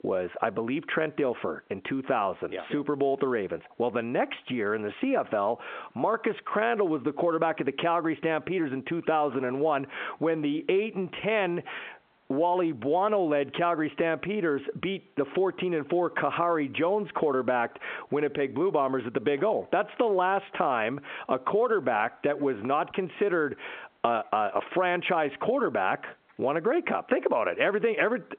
was i believe trent dilfer in 2000 yeah, super bowl yeah. with the ravens well the next year in the cfl marcus crandall was the quarterback of the calgary stampeders in 2001 when the 8-10 and wally buono-led calgary stampeders beat the 14-4 and kahari jones quarterbacked winnipeg blue bombers at the big o that's the last time a quarterback that was not considered a, a, a franchise quarterback Won a great cup. Think about it. Everything, every